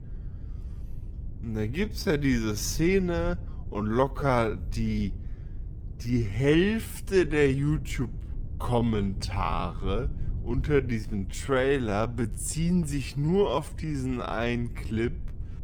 Und da gibt es ja diese Szene und locker die, die Hälfte der YouTube-Kommentare unter diesem Trailer beziehen sich nur auf diesen einen Clip,